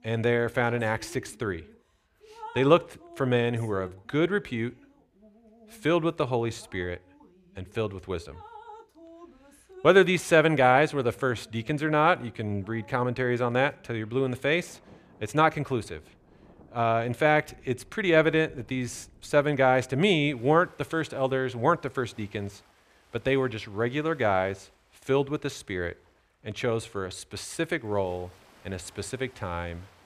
and they're found in acts 6.3. they looked for men who were of good repute, filled with the holy spirit, and filled with wisdom. whether these seven guys were the first deacons or not, you can read commentaries on that till you're blue in the face. it's not conclusive. Uh, in fact, it's pretty evident that these seven guys, to me, weren't the first elders, weren't the first deacons, but they were just regular guys filled with the spirit and chose for a specific role in a specific time